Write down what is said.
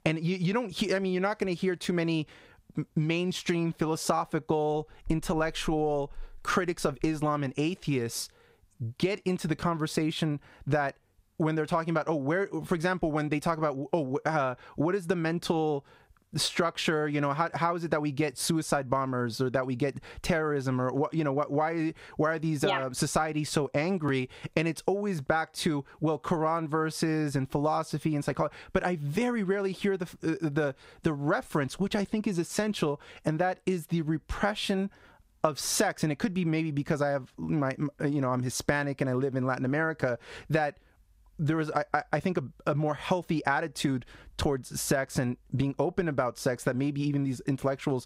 And you you don't hear, I mean, you're not going to hear too many mainstream philosophical, intellectual critics of Islam and atheists get into the conversation that when they're talking about, oh, where, for example, when they talk about, oh, uh, what is the mental structure you know how how is it that we get suicide bombers or that we get terrorism or what you know what why why are these yeah. uh, societies so angry and it's always back to well quran verses and philosophy and psychology but i very rarely hear the the the reference which i think is essential and that is the repression of sex and it could be maybe because i have my, my you know i'm hispanic and i live in latin america that there is i, I think a, a more healthy attitude towards sex and being open about sex that maybe even these intellectuals